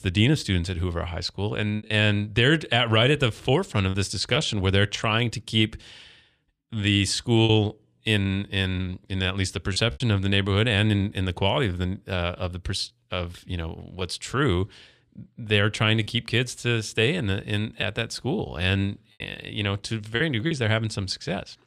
the dean of students at Hoover High School, and and they're at right at the forefront of this discussion where they're trying to keep the school. In, in in at least the perception of the neighborhood and in, in the quality of the uh, of the pers- of you know what's true, they're trying to keep kids to stay in the in at that school and uh, you know to varying degrees they're having some success.